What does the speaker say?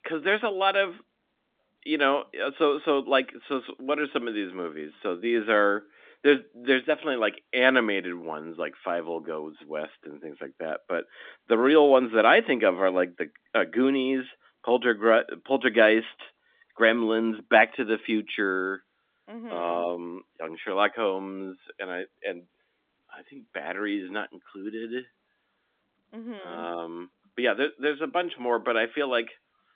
cuz there's a lot of you know so so like so, so what are some of these movies? So these are there's there's definitely like animated ones like five Old goes west and things like that, but the real ones that I think of are like the uh, goonies, Poltergr- poltergeist, gremlins, back to the future Mm-hmm. Um, young Sherlock Holmes, and I, and I think battery is not included. Mm-hmm. Um, but yeah, there, there's a bunch more. But I feel like